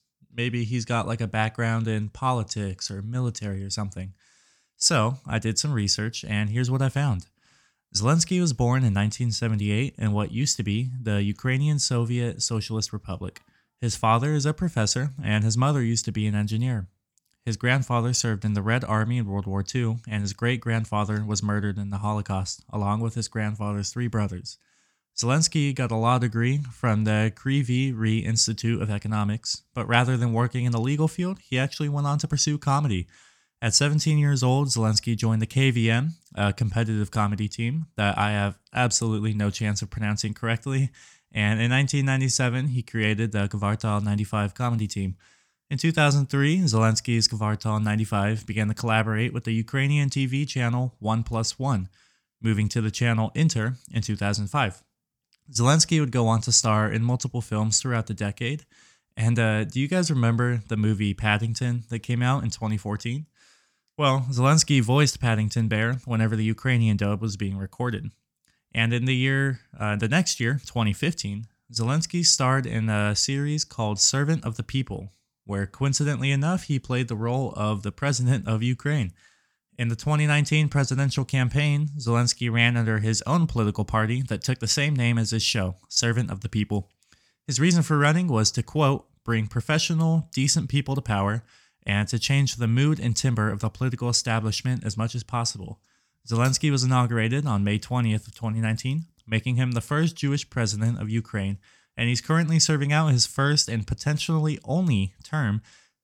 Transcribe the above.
Maybe he's got like a background in politics or military or something. So I did some research and here's what I found Zelensky was born in 1978 in what used to be the Ukrainian Soviet Socialist Republic. His father is a professor and his mother used to be an engineer. His grandfather served in the Red Army in World War II and his great-grandfather was murdered in the Holocaust along with his grandfather's three brothers. Zelensky got a law degree from the Kyiv Re Institute of Economics, but rather than working in the legal field, he actually went on to pursue comedy. At 17 years old, Zelensky joined the KVM, a competitive comedy team that I have absolutely no chance of pronouncing correctly, and in 1997, he created the Kvartal 95 comedy team. In 2003, Zelensky's Kvartal 95 began to collaborate with the Ukrainian TV channel One Plus One, moving to the channel Inter in 2005. Zelensky would go on to star in multiple films throughout the decade, and uh, do you guys remember the movie Paddington that came out in 2014? Well, Zelensky voiced Paddington Bear whenever the Ukrainian dub was being recorded. And in the year, uh, the next year, 2015, Zelensky starred in a series called Servant of the People, where coincidentally enough, he played the role of the President of Ukraine. In the 2019 presidential campaign, Zelensky ran under his own political party that took the same name as his show, Servant of the People. His reason for running was to, quote, bring professional, decent people to power. And to change the mood and timber of the political establishment as much as possible. Zelensky was inaugurated on May twentieth, twenty nineteen, making him the first Jewish president of Ukraine, and he's currently serving out his first and potentially only term